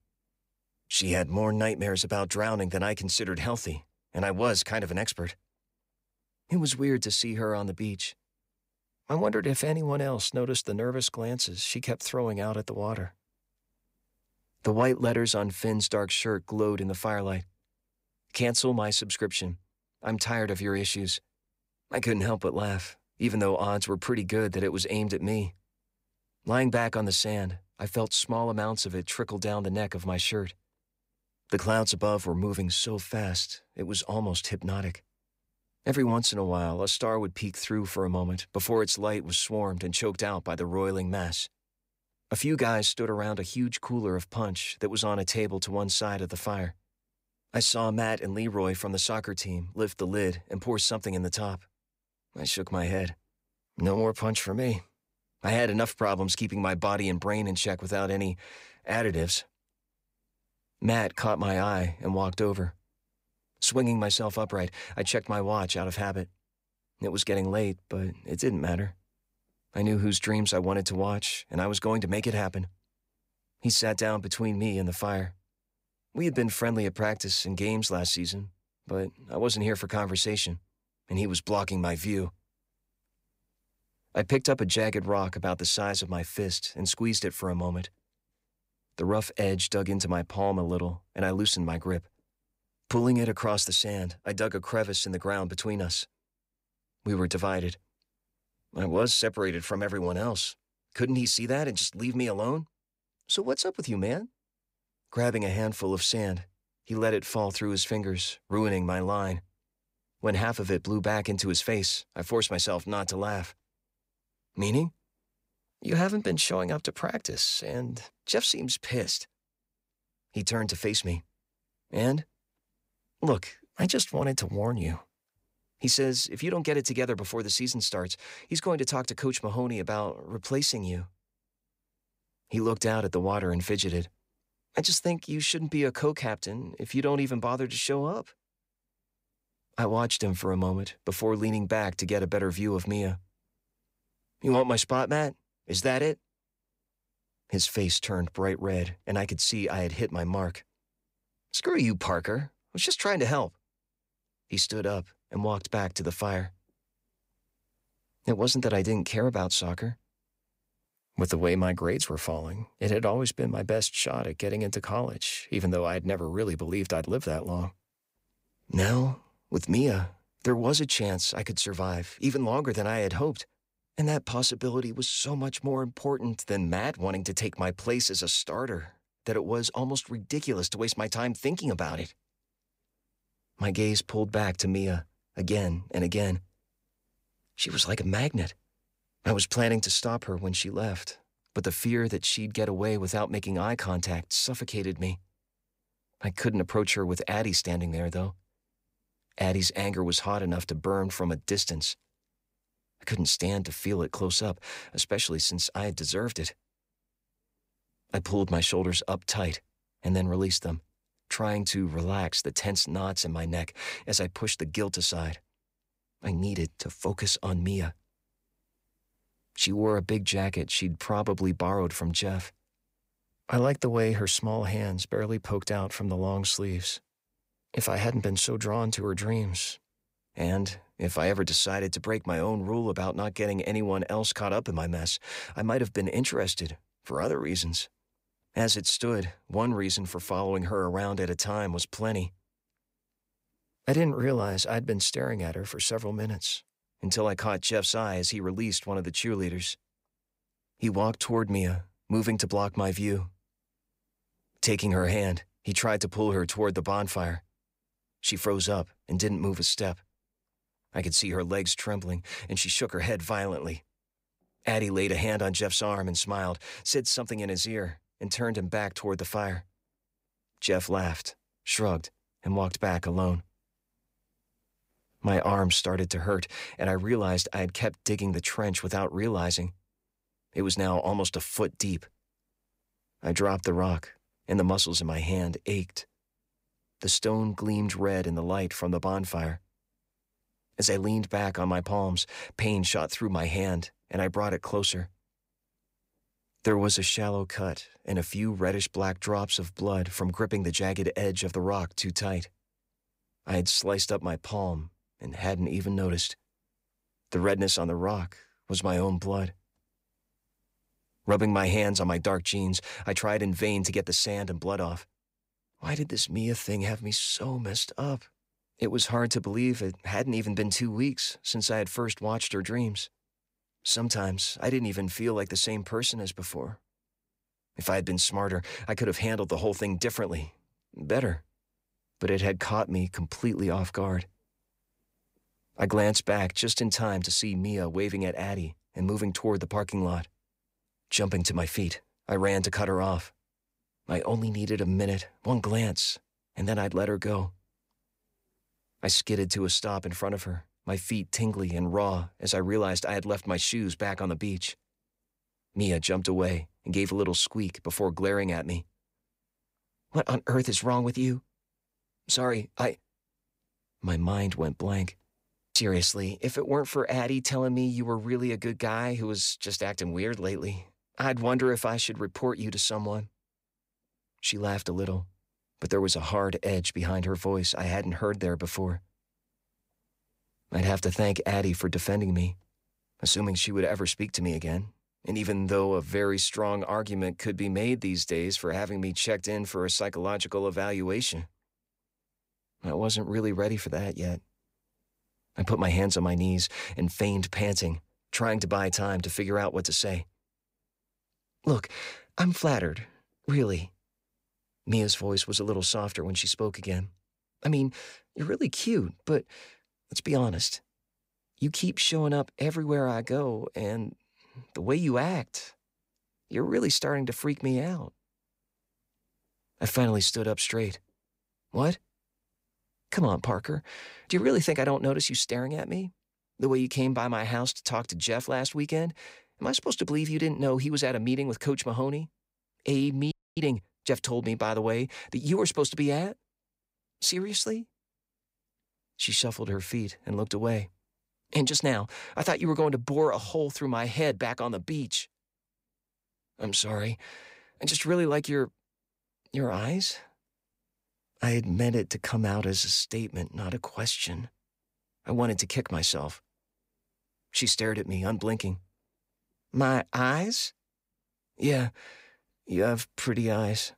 She had more nightmares about drowning than I considered healthy, and I was kind of an expert. It was weird to see her on the beach. I wondered if anyone else noticed the nervous glances she kept throwing out at the water. The white letters on Finn's dark shirt glowed in the firelight. Cancel my subscription. I'm tired of your issues. I couldn't help but laugh, even though odds were pretty good that it was aimed at me. Lying back on the sand, I felt small amounts of it trickle down the neck of my shirt. The clouds above were moving so fast it was almost hypnotic. Every once in a while, a star would peek through for a moment before its light was swarmed and choked out by the roiling mass. A few guys stood around a huge cooler of punch that was on a table to one side of the fire. I saw Matt and Leroy from the soccer team lift the lid and pour something in the top. I shook my head. No more punch for me. I had enough problems keeping my body and brain in check without any additives. Matt caught my eye and walked over. Swinging myself upright, I checked my watch out of habit. It was getting late, but it didn't matter. I knew whose dreams I wanted to watch, and I was going to make it happen. He sat down between me and the fire. We had been friendly at practice and games last season, but I wasn't here for conversation, and he was blocking my view. I picked up a jagged rock about the size of my fist and squeezed it for a moment. The rough edge dug into my palm a little, and I loosened my grip. Pulling it across the sand, I dug a crevice in the ground between us. We were divided. I was separated from everyone else. Couldn't he see that and just leave me alone? So, what's up with you, man? Grabbing a handful of sand, he let it fall through his fingers, ruining my line. When half of it blew back into his face, I forced myself not to laugh. Meaning? You haven't been showing up to practice, and Jeff seems pissed. He turned to face me. And? Look, I just wanted to warn you. He says if you don't get it together before the season starts, he's going to talk to Coach Mahoney about replacing you. He looked out at the water and fidgeted. I just think you shouldn't be a co captain if you don't even bother to show up. I watched him for a moment before leaning back to get a better view of Mia. You want my spot, Matt? Is that it? His face turned bright red, and I could see I had hit my mark. Screw you, Parker. I was just trying to help he stood up and walked back to the fire it wasn't that i didn't care about soccer with the way my grades were falling it had always been my best shot at getting into college even though i'd never really believed i'd live that long now with mia there was a chance i could survive even longer than i had hoped and that possibility was so much more important than matt wanting to take my place as a starter that it was almost ridiculous to waste my time thinking about it my gaze pulled back to Mia again and again. She was like a magnet. I was planning to stop her when she left, but the fear that she'd get away without making eye contact suffocated me. I couldn't approach her with Addie standing there though. Addie's anger was hot enough to burn from a distance. I couldn't stand to feel it close up, especially since I had deserved it. I pulled my shoulders up tight and then released them. Trying to relax the tense knots in my neck as I pushed the guilt aside. I needed to focus on Mia. She wore a big jacket she'd probably borrowed from Jeff. I liked the way her small hands barely poked out from the long sleeves. If I hadn't been so drawn to her dreams, and if I ever decided to break my own rule about not getting anyone else caught up in my mess, I might have been interested for other reasons. As it stood, one reason for following her around at a time was plenty. I didn't realize I'd been staring at her for several minutes, until I caught Jeff's eye as he released one of the cheerleaders. He walked toward Mia, moving to block my view. Taking her hand, he tried to pull her toward the bonfire. She froze up and didn't move a step. I could see her legs trembling, and she shook her head violently. Addie laid a hand on Jeff's arm and smiled, said something in his ear. And turned him back toward the fire. Jeff laughed, shrugged, and walked back alone. My arms started to hurt, and I realized I had kept digging the trench without realizing. It was now almost a foot deep. I dropped the rock, and the muscles in my hand ached. The stone gleamed red in the light from the bonfire. As I leaned back on my palms, pain shot through my hand, and I brought it closer. There was a shallow cut and a few reddish black drops of blood from gripping the jagged edge of the rock too tight. I had sliced up my palm and hadn't even noticed. The redness on the rock was my own blood. Rubbing my hands on my dark jeans, I tried in vain to get the sand and blood off. Why did this Mia thing have me so messed up? It was hard to believe it hadn't even been two weeks since I had first watched her dreams. Sometimes I didn't even feel like the same person as before. If I had been smarter, I could have handled the whole thing differently, better. But it had caught me completely off guard. I glanced back just in time to see Mia waving at Addie and moving toward the parking lot. Jumping to my feet, I ran to cut her off. I only needed a minute, one glance, and then I'd let her go. I skidded to a stop in front of her. My feet tingly and raw as I realized I had left my shoes back on the beach. Mia jumped away and gave a little squeak before glaring at me. What on earth is wrong with you? Sorry, I. My mind went blank. Seriously, if it weren't for Addie telling me you were really a good guy who was just acting weird lately, I'd wonder if I should report you to someone. She laughed a little, but there was a hard edge behind her voice I hadn't heard there before. I'd have to thank Addie for defending me, assuming she would ever speak to me again, and even though a very strong argument could be made these days for having me checked in for a psychological evaluation. I wasn't really ready for that yet. I put my hands on my knees and feigned panting, trying to buy time to figure out what to say. Look, I'm flattered, really. Mia's voice was a little softer when she spoke again. I mean, you're really cute, but. Let's be honest. You keep showing up everywhere I go, and the way you act, you're really starting to freak me out. I finally stood up straight. What? Come on, Parker. Do you really think I don't notice you staring at me? The way you came by my house to talk to Jeff last weekend? Am I supposed to believe you didn't know he was at a meeting with Coach Mahoney? A meeting, Jeff told me, by the way, that you were supposed to be at? Seriously? She shuffled her feet and looked away. And just now, I thought you were going to bore a hole through my head back on the beach. I'm sorry. I just really like your... your eyes? I had meant it to come out as a statement, not a question. I wanted to kick myself. She stared at me, unblinking. My eyes? Yeah. You have pretty eyes.